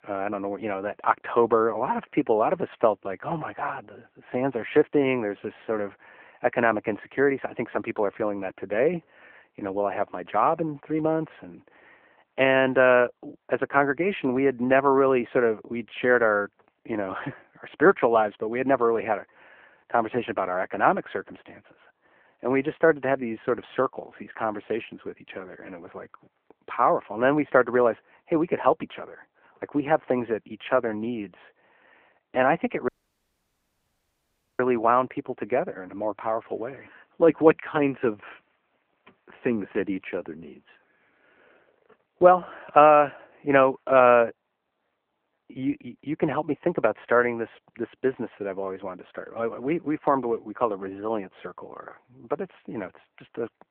Uh, I don't know. You know, that October, a lot of people, a lot of us felt like, oh my God, the, the sands are shifting. There's this sort of economic insecurities i think some people are feeling that today you know will i have my job in three months and and uh, as a congregation we had never really sort of we shared our you know our spiritual lives but we had never really had a conversation about our economic circumstances and we just started to have these sort of circles these conversations with each other and it was like powerful and then we started to realize hey we could help each other like we have things that each other needs and i think it really wound people together in a more powerful way like what kinds of things that each other needs? Well, uh, you know, uh, you you can help me think about starting this this business that I've always wanted to start. We we formed what we call a resilience circle, or a, but it's you know it's just a,